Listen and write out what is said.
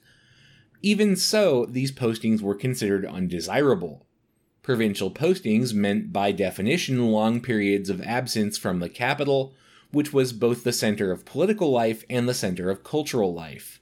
Even so, these postings were considered undesirable. Provincial postings meant, by definition, long periods of absence from the capital. Which was both the center of political life and the center of cultural life.